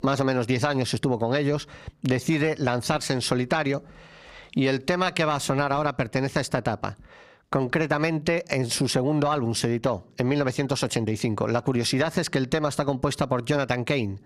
Más o menos 10 años estuvo con ellos. Decide lanzarse en solitario. Y el tema que va a sonar ahora pertenece a esta etapa. Concretamente, en su segundo álbum se editó en 1985. La curiosidad es que el tema está compuesto por Jonathan Kane,